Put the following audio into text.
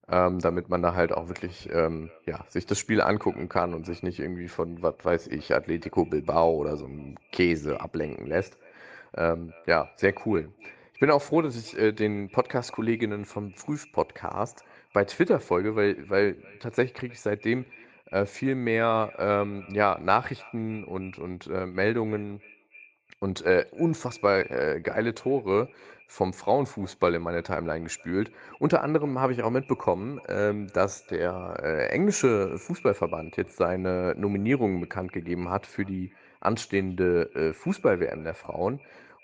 ähm, damit man da halt auch wirklich ähm, ja, sich das Spiel angucken kann und sich nicht irgendwie von was weiß ich, Atletico Bilbao oder so ein Käse ablenken lässt. Ähm, ja, sehr cool. Ich bin auch froh, dass ich äh, den Podcast-Kolleginnen vom Prüf Podcast bei Twitter folge, weil, weil tatsächlich kriege ich seitdem äh, viel mehr ähm, ja, Nachrichten und, und äh, Meldungen und äh, unfassbar äh, geile Tore vom Frauenfußball in meine Timeline gespült. Unter anderem habe ich auch mitbekommen, äh, dass der äh, englische Fußballverband jetzt seine Nominierungen bekannt gegeben hat für die anstehende äh, Fußball-WM der Frauen.